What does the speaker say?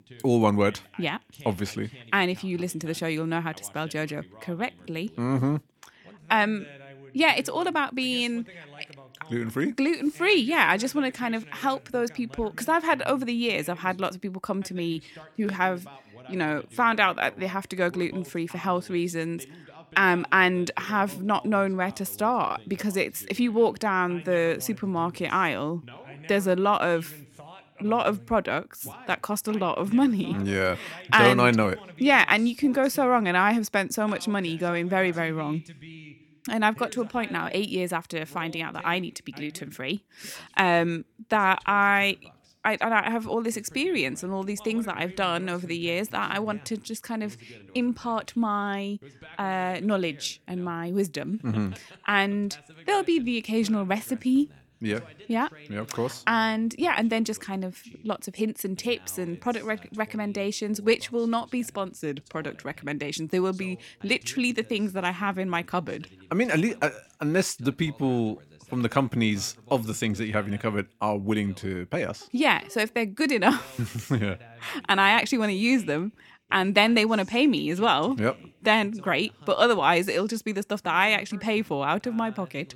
All one word. Yeah, obviously. And if you listen to the show, you'll know how to spell Jojo correctly. Mm-hmm. Um, yeah, it's all about being gluten free. Gluten free. Yeah, I just want to kind of help those people because I've had over the years, I've had lots of people come to me who have, you know, found out that they have to go gluten free for health reasons, um, and have not known where to start because it's if you walk down the supermarket aisle. There's a lot of, lot of products that cost a lot of money. Yeah, don't and, I know it? Yeah, and you can go so wrong, and I have spent so much money going very, very wrong, and I've got to a point now, eight years after finding out that I need to be gluten free, um, that I, I, and I have all this experience and all these things that I've done over the years that I want to just kind of impart my uh, knowledge and my wisdom, mm-hmm. and there'll be the occasional recipe. Yep. Yeah. Yeah, of course. And yeah, and then just kind of lots of hints and tips and product re- recommendations, which will not be sponsored product recommendations. They will be literally the things that I have in my cupboard. I mean, at least, uh, unless the people from the companies of the things that you have in your cupboard are willing to pay us. Yeah. So if they're good enough. yeah. And I actually want to use them, and then they want to pay me as well. Yep. Then great. But otherwise, it'll just be the stuff that I actually pay for out of my pocket.